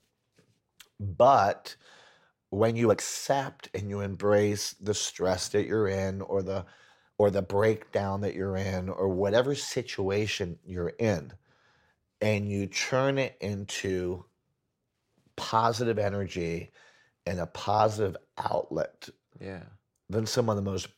but when you accept and you embrace the stress that you're in or the or the breakdown that you're in or whatever situation you're in and you turn it into positive energy and a positive outlet yeah then some of the most